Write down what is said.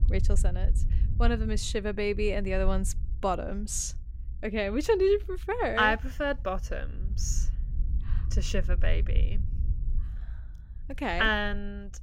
Rachel Sennett. One of them is Shiver Baby, and the other one's Bottoms. Okay, which one did you prefer? I preferred Bottoms to Shiver, baby. Okay, and